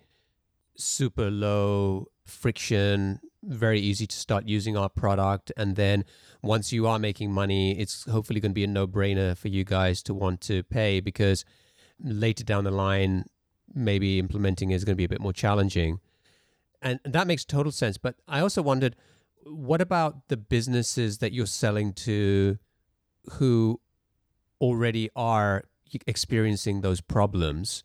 super low friction, very easy to start using our product. And then once you are making money, it's hopefully going to be a no brainer for you guys to want to pay because later down the line, maybe implementing is going to be a bit more challenging. And that makes total sense. But I also wondered. What about the businesses that you're selling to, who already are experiencing those problems